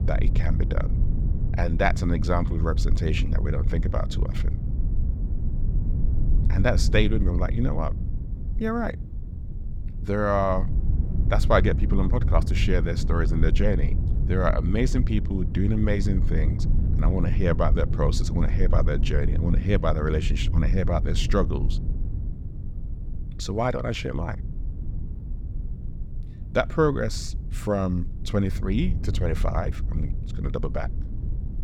that it can be done. And that's an example of representation that we don't think about too often. And that stayed with me. I'm like, you know what? You're right. There are, that's why I get people on podcasts to share their stories and their journey. There are amazing people doing amazing things. And I wanna hear about their process. I wanna hear about their journey. I wanna hear about their relationship. I wanna hear about their struggles. So why don't I share mine? That progress from twenty three to twenty five. I'm just going to double back,